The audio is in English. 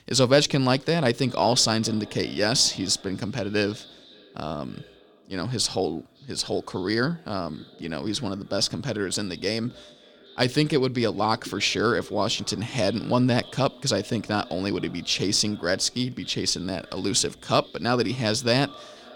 is Ovechkin like that I think all signs indicate yes he's been competitive um, you know his whole his whole career um, you know he's one of the best competitors in the game I think it would be a lock for sure if Washington hadn't won that cup because I think not only would he be chasing Gretzky he'd be chasing that elusive cup but now that he has that,